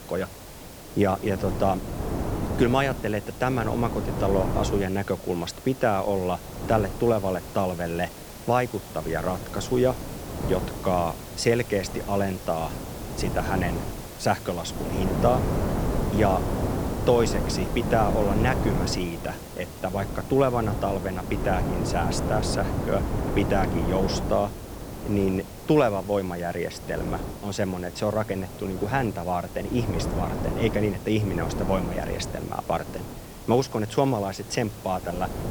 ja, ja tota kyllä mä ajattelen, että tämän omakotitaloasujen näkökulmasta pitää olla tälle tulevalle talvelle vaikuttavia ratkaisuja, jotka selkeästi alentaa sitä hänen sähkölaskun hintaa ja Toiseksi pitää olla näkymä siitä, että vaikka tulevana talvena pitääkin säästää sähköä ja pitääkin joustaa, niin Tuleva voimajärjestelmä on semmoinen, että se on rakennettu niin kuin häntä varten, ihmistä varten, eikä niin, että ihminen on voimajärjestelmää varten. Mä uskon, että suomalaiset tsemppaa tällä